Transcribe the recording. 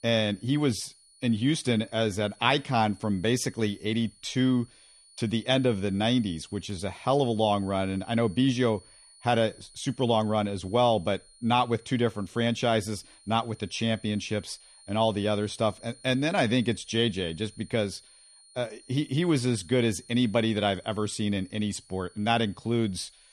and he was in Houston as an icon from basically 82 to the end of the 90s, which is a hell of a long run. And I know Biggio. Had a super long run as well, but not with two different franchises, not with the championships and all the other stuff. And, and then I think it's JJ, just because uh, he he was as good as anybody that I've ever seen in any sport, and that includes,